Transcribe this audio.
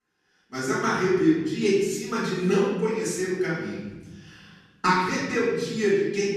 mas é uma rebeldia em cima de não conhecer o caminho. A rebeldia de quem